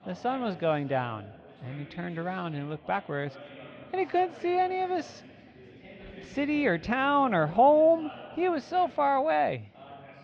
the sun was going down and he turned around and looked backwards. And he couldn't see any of his city or town or home. He was so far away.